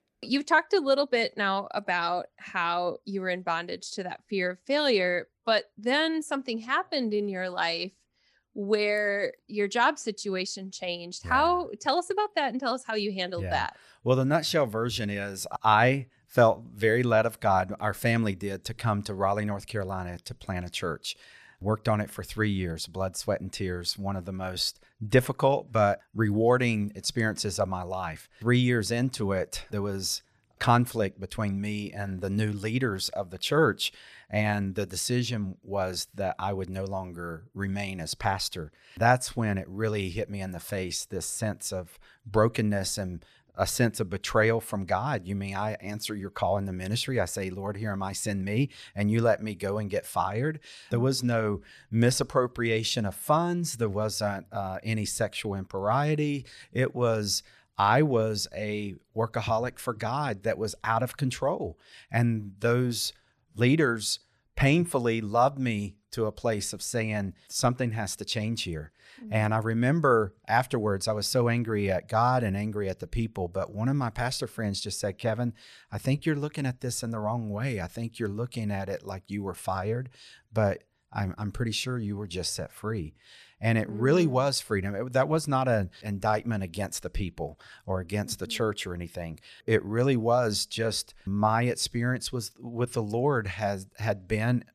You've talked a little bit now about how you were in bondage to that fear of failure, but then something happened in your life where your job situation changed. Yeah. How tell us about that and tell us how you handled yeah. that. Well, the nutshell version is I Felt very led of God, our family did, to come to Raleigh, North Carolina to plant a church. Worked on it for three years, blood, sweat, and tears, one of the most difficult but rewarding experiences of my life. Three years into it, there was conflict between me and the new leaders of the church, and the decision was that I would no longer remain as pastor. That's when it really hit me in the face this sense of brokenness and. A sense of betrayal from God. You mean I answer your call in the ministry? I say, Lord, here am I. Send me, and you let me go and get fired. There was no misappropriation of funds. There wasn't uh, any sexual impropriety. It was I was a workaholic for God that was out of control, and those leaders painfully loved me to a place of saying something has to change here mm-hmm. and i remember afterwards i was so angry at god and angry at the people but one of my pastor friends just said kevin i think you're looking at this in the wrong way i think you're looking at it like you were fired but i'm i'm pretty sure you were just set free and it really was freedom. It, that was not an indictment against the people or against mm-hmm. the church or anything. It really was just my experience was with the Lord has had been